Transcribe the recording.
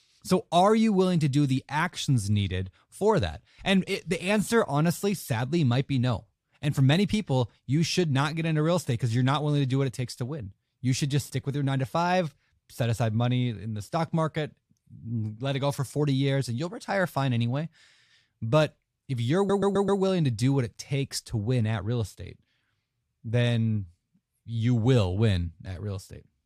So, are you willing to do the actions needed for that? And it, the answer, honestly, sadly, might be no. And for many people, you should not get into real estate because you're not willing to do what it takes to win. You should just stick with your nine to five, set aside money in the stock market, let it go for 40 years, and you'll retire fine anyway. But if you're willing to do what it takes to win at real estate, then you will win at real estate.